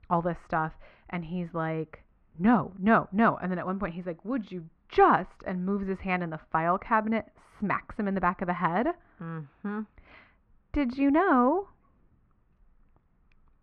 all this stuff. And he's like, No, no, no. And then at one point he's like, Would you just? And moves his hand in the file cabinet, smacks him in the back of the head. Mm-hmm. Did you know